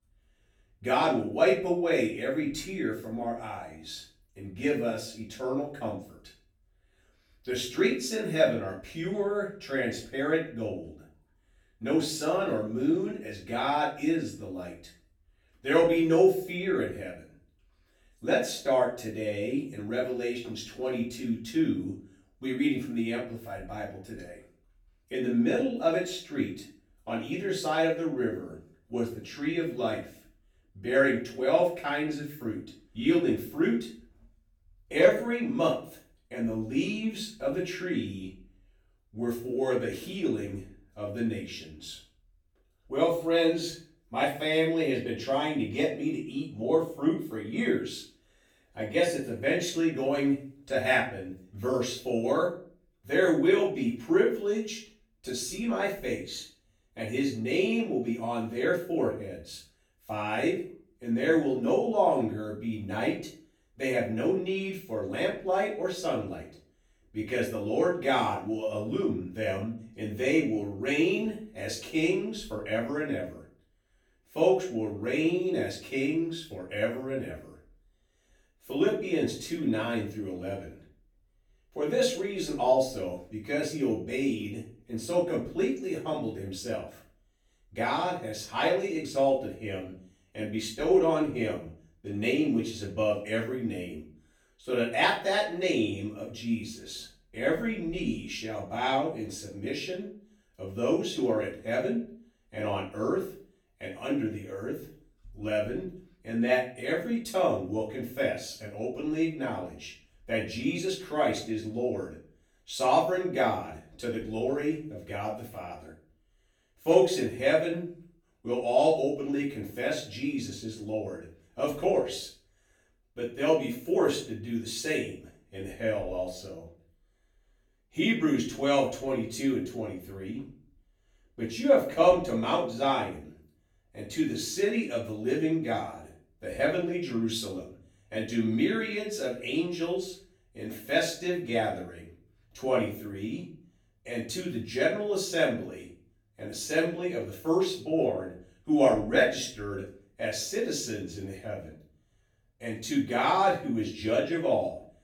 God will wipe away every tear from our eyes and give us eternal comfort. The streets in heaven are pure, transparent gold. No sun or moon, as God is the light. There'll be no fear in heaven. Let's start today in Revelations 22 2. We're reading from the Amplified Bible today. In the middle of its street, on either side of the river, was the tree of life, bearing twelve kinds of fruit, yielding fruit every month, and the leaves of the tree were for the healing of the nations. Well, friends, my family has been trying to get me to eat more fruit for years. I guess it's eventually going to happen. Verse 4: There will be privileged to see my face, and his name will be on their foreheads. 5: And there will no longer be night; they have no need for lamplight or sunlight, because the Lord God will illumine them, and they will reign as kings forever and ever folks will reign as kings forever and ever philippians 2:9 through 11 for this reason also because he obeyed and so completely humbled himself god has highly exalted him and bestowed on him the name which is above every name so that at that name of jesus every knee shall bow in submission of those who are in heaven and on earth and under the earth leaven and that every tongue will confess and openly acknowledge that Jesus Christ is lord sovereign god to the glory of god the father folks in heaven will all openly confess jesus is lord of course but they'll be forced to do the same in hell also hebrews 12:22 and 23 but you have come to mount zion and to the city of the living God, the heavenly Jerusalem, and to myriads of angels in festive gathering. 23. And to the general assembly, an assembly of the firstborn, who are registered as citizens in heaven, and to God, who is judge of all,